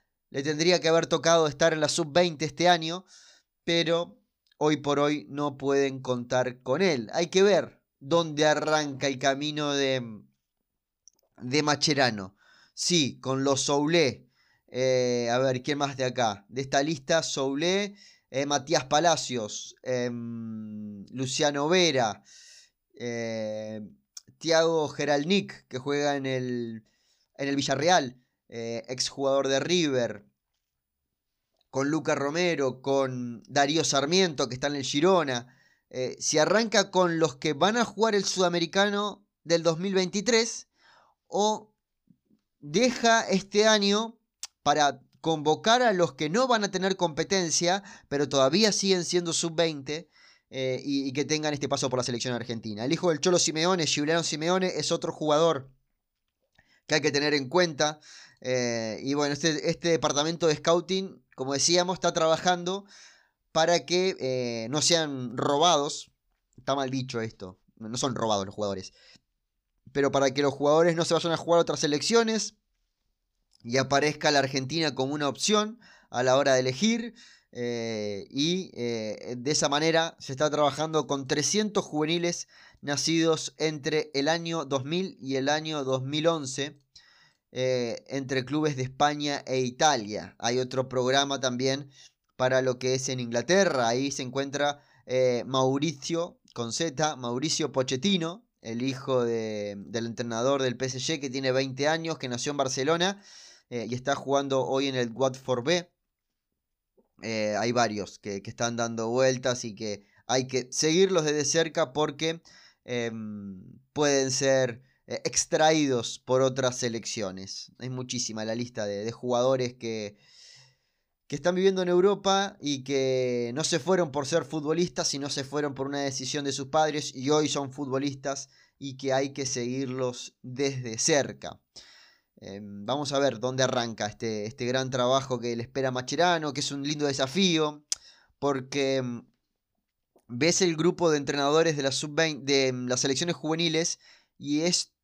Le tendría que haber tocado estar en la sub-20 este año, pero hoy por hoy no pueden contar con él. Hay que ver. Dónde arranca el camino de, de Macherano, sí, con los Soule, eh, a ver qué más de acá de esta lista, Soule eh, Matías Palacios, eh, Luciano Vera, eh, Thiago Nick que juega en el, en el Villarreal, eh, exjugador de River, con Lucas Romero, con Darío Sarmiento, que está en el Girona. Eh, si arranca con los que van a jugar el sudamericano del 2023 o deja este año para convocar a los que no van a tener competencia, pero todavía siguen siendo sub-20 eh, y, y que tengan este paso por la selección argentina. El hijo del Cholo Simeone, Giuliano Simeone, es otro jugador que hay que tener en cuenta. Eh, y bueno, este, este departamento de scouting, como decíamos, está trabajando. Para que eh, no sean robados, está mal dicho esto, no son robados los jugadores, pero para que los jugadores no se vayan a jugar a otras selecciones y aparezca la Argentina como una opción a la hora de elegir. Eh, y eh, de esa manera se está trabajando con 300 juveniles nacidos entre el año 2000 y el año 2011 eh, entre clubes de España e Italia. Hay otro programa también para lo que es en Inglaterra. Ahí se encuentra eh, Mauricio, con zeta, Mauricio Pochetino, el hijo de, del entrenador del PSG que tiene 20 años, que nació en Barcelona eh, y está jugando hoy en el Watford B. Eh, hay varios que, que están dando vueltas y que hay que seguirlos de cerca porque eh, pueden ser eh, extraídos por otras selecciones. hay muchísima la lista de, de jugadores que... Que están viviendo en Europa y que no se fueron por ser futbolistas, sino se fueron por una decisión de sus padres y hoy son futbolistas y que hay que seguirlos desde cerca. Eh, vamos a ver dónde arranca este, este gran trabajo que le espera Macherano, que es un lindo desafío, porque ves el grupo de entrenadores de, la subven- de las selecciones juveniles y es-